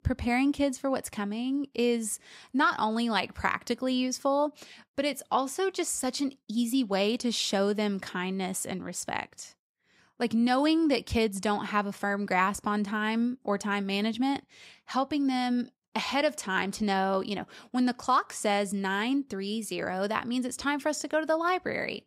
Preparing kids for what's coming is not only like practically useful, but it's also just such an easy way to show them kindness and respect. Like knowing that kids don't have a firm grasp on time or time management, helping them ahead of time to know, you know, when the clock says nine three zero, that means it's time for us to go to the library,